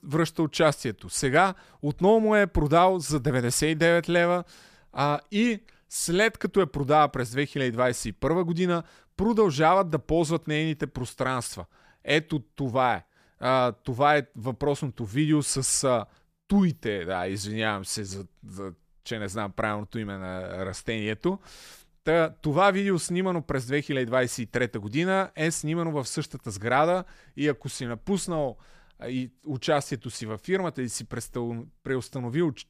връща участието сега отново му е продал за 99 лева а, и след като е продава през 2021 година продължават да ползват нейните пространства ето това е а, това е въпросното видео с а, туите да, извинявам се за, за, че не знам правилното име на растението това видео, снимано през 2023 година, е снимано в същата сграда и ако си напуснал а, и участието си във фирмата и си преустановил